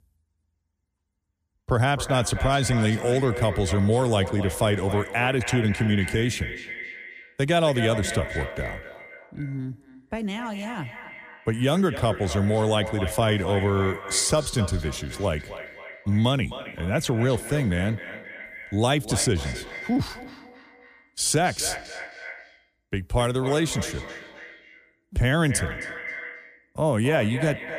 Perhaps not surprisingly, older couples are more likely to fight over attitude and communication. They got all the other stuff worked out. Mm-hmm. By now, yeah. But younger couples are more likely to fight over substantive issues like money. And that's a real thing, man. Life decisions. Whew. Sex. Big part of the relationship parenting Oh yeah you got